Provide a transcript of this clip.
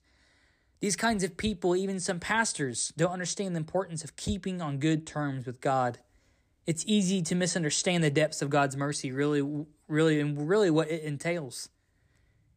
These kinds of people even some pastors don't understand the importance of keeping on good terms with God. It's easy to misunderstand the depths of God's mercy really really and really what it entails.